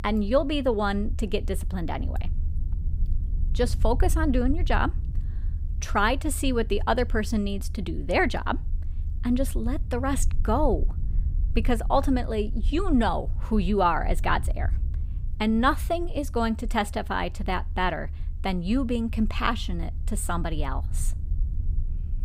And you'll be the one to get disciplined anyway. Just focus on doing your job, try to see what the other person needs to do their job, and just let the rest go. Because ultimately, you know who you are as God's heir. And nothing is going to testify to that better than you being compassionate to somebody else.